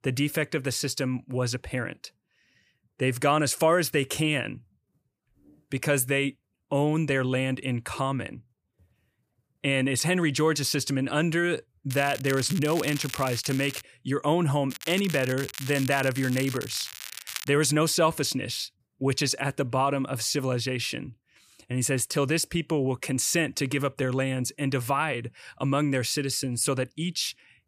the defect of the system was apparent. They've gone as far as they can because they own their land in common and it's Henry George's system and under that there is no enterprise to make your own home any better than that of your neighbors there is no selfishness which is at the bottom of civilization and he says till this people will consent to give up their lands and divide among their citizens so that each